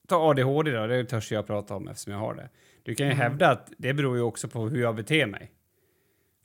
Ta adhd, då, det är törs jag prata om eftersom jag har det. Du kan mm. ju hävda att det beror ju också på hur jag beter mig.